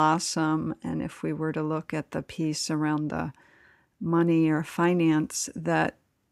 and if we were to look at the piece around the money or finance that